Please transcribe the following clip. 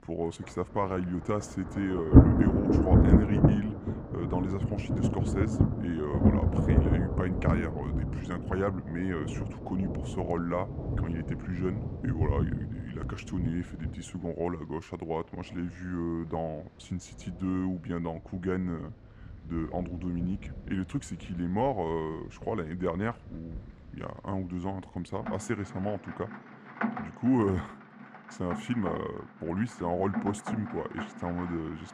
pour euh, ceux qui savent pas, Ray Liotta, c'était euh, le héros, je crois, Henry Hill, euh, dans Les Affranchis de Scorsese. Et euh, voilà, après, il a eu pas une carrière euh, des plus incroyables, mais euh, surtout connu pour ce rôle-là, quand il était plus jeune. Et voilà, il a, a cachetonné, fait des petits seconds rôles à gauche, à droite. Moi, je l'ai vu euh, dans Sin City 2 ou bien dans Coogan... Euh, de Andrew Dominique. Et le truc, c'est qu'il est mort, euh, je crois, l'année dernière, ou il y a un ou deux ans, un truc comme ça, assez récemment en tout cas. Du coup, euh, c'est un film, euh, pour lui, c'est un rôle posthume, quoi. Et j'étais en mode, euh,